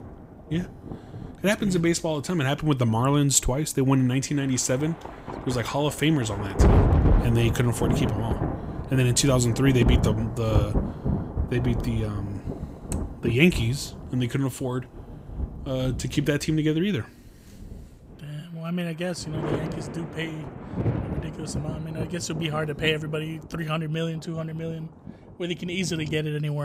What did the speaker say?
Yeah. It happens yeah. in baseball all the time. It happened with the Marlins twice. They won in nineteen ninety seven. There's like Hall of Famers on that team, and they couldn't afford to keep them all. And then in two thousand three, they beat the, the they beat the um, the Yankees, and they couldn't afford uh, to keep that team together either. Damn. Well, I mean, I guess you know the Yankees do pay a ridiculous amount. I mean, I guess it'd be hard to pay everybody $300 three hundred million, two hundred million, where they can easily get it